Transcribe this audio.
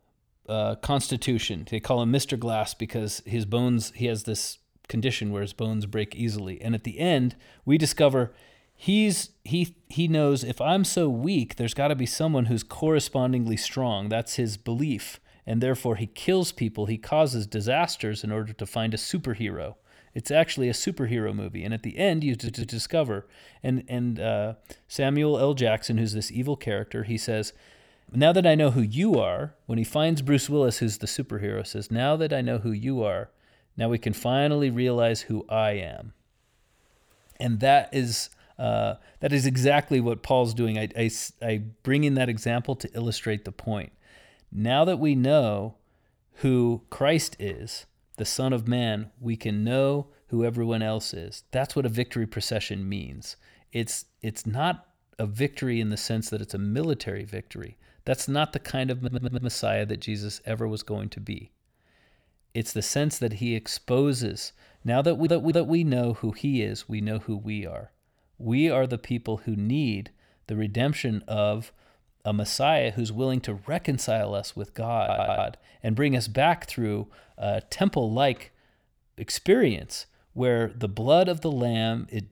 constitution they call him mr glass because his bones he has this condition where his bones break easily. And at the end, we discover he's, he he knows if I'm so weak, there's got to be someone who's correspondingly strong. That's his belief. And therefore he kills people, he causes disasters in order to find a superhero. It's actually a superhero movie. And at the end you discover and, and uh, Samuel L. Jackson, who's this evil character, he says, "Now that I know who you are, when he finds Bruce Willis, who's the superhero, says, "Now that I know who you are, now we can finally realize who I am. And that is, uh, that is exactly what Paul's doing. I, I, I bring in that example to illustrate the point. Now that we know who Christ is, the Son of Man, we can know who everyone else is. That's what a victory procession means. It's, it's not a victory in the sense that it's a military victory, that's not the kind of Messiah that Jesus ever was going to be it's the sense that he exposes now that we know who he is we know who we are we are the people who need the redemption of a messiah who's willing to reconcile us with god and bring us back through a temple-like experience where the blood of the lamb it